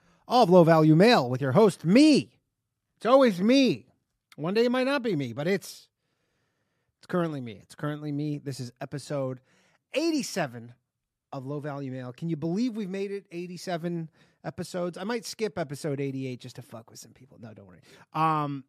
of Low Value Mail with your host me. It's always me. One day it might not be me, but it's it's currently me. It's currently me. This is episode eighty-seven of Low Value Mail. Can you believe we've made it eighty-seven? Episodes. I might skip episode eighty-eight just to fuck with some people. No, don't worry. Um,